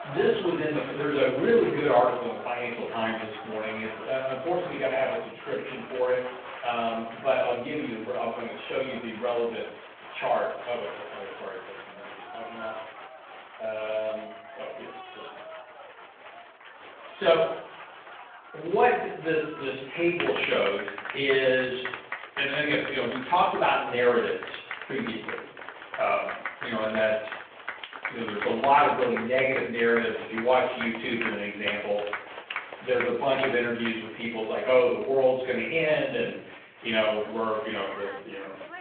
this was in the. There's a really good article in the Financial Times this morning. It's uh, unfortunately you got to have a subscription for it. Um, but I'll give you the. I'm going to show you the relevant chart. Oh wait, that's not it. Sorry, that's the one we we're just talking about. Um, oh here, this one. So, what this this table showed is. And again, you know, we talked about narratives previously. Um, you know, and that, you know, there's a lot of really negative narratives. If you watch YouTube, as an example, there's a bunch of interviews with people it's like, oh, the world's going to end, and you know, we're, you know, the, you know,